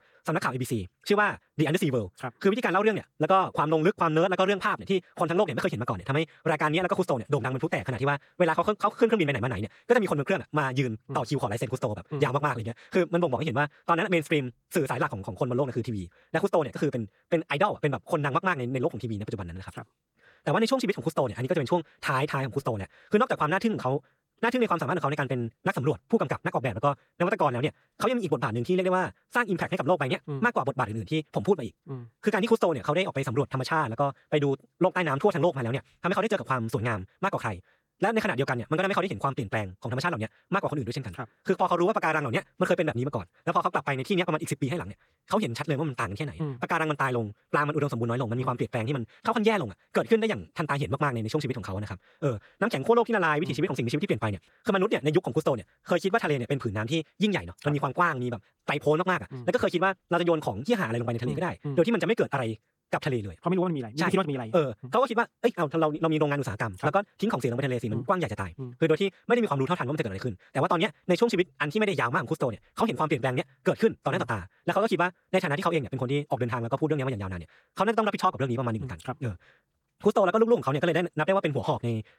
สำนักข่าว ABC ชื่อว่า The Undersea World ครับคือวิธีการเล่าเรื่องเนี่ยแล้วก็ความลงลึกความเนิร์ดแล้วก็เรื่องภาพเนี่ยที่คนทั้งโลกเนี่ยไม่เคยเห็นมาก่อนเนี่ยทำให้รายการนี้แล้วก็คูสโตเนี่ยโด่งดังเป็นพุแตกขนาดที่ว่าเวลาเขาเครื่องเขาขึ้นเครื่องบินไปไหนมาไหนเนี่ยก็จะมีคนเมืองเครื่องอะ่ะมายืนต่อคิวขอลายเซ็นครูสโตแบบยาวมากๆอะไรเงี้ยคือมันบ่งบอกให้เห็นว่าตอนนั้น m a i n ตร r e สื่อสายหลักของของคนบนโลกนะ่ะคือทีวีและคูสโตเนี่ยก็คือเป็นเป็นไอดอลอ่ะเป็นแบบคนดังมากๆในในโลกของทีวีในปัจจุบันนั้นนะครับแต่ว่าในช่วงชีวิตของคุสโตเนี่ยอันนี้ก็จะเป็นช่วงท้ายท้ายของคุสโตแหละคือนอกจากความน่าทึ่งของเขาน่าทึ่งในความสามารถของเขาในการเป็นนักสำรวจผู้กำกับนักออกแบบแล้วก็นักวัตกรแล้วเนี่ยเขายังมีอีกบทบาทหนึ่งที่เรียกได้ว่าสร้างอิมแพ t ให้กับโลกใบเนี่ยมากกว่าบทบาทอื่นๆที่ผมพูดมาอีกอคือการที่คุสโตเนี่ยเขาได้ออกไปสำรวจธรรมชาติแล้วก็ไปดูโลกใต้น้ําทั่วทั้งโลกมาแล้วเนี่ยทําให้เขาได้เจอกับความสวยงามมากกว่าใครและในขณะเดียวกันเนี่ยมันก็ทําให้เขาได้เห็นความเปลี่ยนแปลงของธรรมชาติเหล่านี้มากกว่าคนอื่นด้วยเช่นกันครับคือพอเขารู้ว่าปะการังเหล่านี้มันเคยเป็นแบบนี้มาก่อนแล้วพอเขากลับไปในที่นี้ประมาณอีกสิบปีให้หลังเนี่ยเขาเห็นชัดเลยว่ามันต่างกันแค่ไหนปะการังมันตายลงปลามันอุดมสมบูรณ์น้อยลงมันมีความเปลี่ยนแปลงที่มันเขาคันแย่ลงอ่ะเกิดขึ้นได้อย่างทันตาเห็นมากๆในในช่วงชีวิตของเขาอะนะครับเออน้ำแข็งขั้วโลกที่นาลายวิถีชีวิตของสิ่งมีชีวิตที่เปลี่ยนไปเนี่ยคือมนุษย์เนี่ยในยุคข,ของคุสโตเนี่ยเคยคิดว่าทะเลเนี่ยเป็นผืนน้ําที่ยิ่งใหญ่เนาะมันมีความกว้างมีแบบไตรโพลนมากๆอ่ะแล้วก็เคยคิดว่าเราจะโยนของเยี่ยหาอะไรลงไปในทะเลก็ได้โดยที่มันจะไม่เกิดอะไรกับทะเลเลยเพราะไม่รู้ว่ามันมีอะไรไม่คิดว่าจะมีอะไรเออเขาก็คิดว่าเอ้ยเอาถ้าเราเรามีโรงงานอุตสาหกรรมแล้วก็ทิ้งของเสียลงไปทะเลสิมันกว้างใหญ่จะตายคือโดยที่ไม่ได้มีความรู้เท่าทันว่ามันจะเกิดอะไรขึ้นแต่ว่าตอนเนี้ยในช่วงชีวิตอันที่ไม่ได้ยาวมากของคูสโตเนี่ยเขาเห็นความเปลี่ยนแปลงเนี้เกิดขึ้นตอนน้าต่อาและเขาก็คิดว่าในฐานะที่เขาเองเนี่ยเป็นคนที่ออกเดินทางแล้วก็พูดเรื่องนี้มาอย่างยาวนานเนี่ยเขาน่าจะต้องรับผิดชอบกับเรื่องนี้ประมาณนึงเหมือนกันครับเออคูสโตแล้วก็ลูกๆของเขาเนี่ยก็เลยได้นับได้ว่าเป็นหัวหอกใน